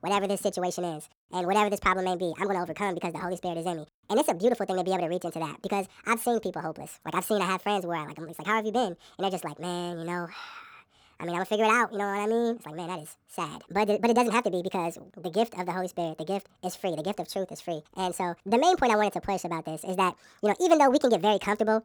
whatever this situation is. And whatever this problem may be, I'm going to overcome because the Holy Spirit is in me. And it's a beautiful thing to be able to reach into that because I've seen people hopeless. Like I've seen, I have friends where I'm like, like, how have you been? And they're just like, man, you know. I mean, I'm gonna figure it out. You know what I mean? It's like, man, that is sad. But th- but it doesn't have to be because the gift of the Holy Spirit, the gift is free. The gift of truth is free. And so, the main point I wanted to push about this is that, you know, even though we can get very comfortable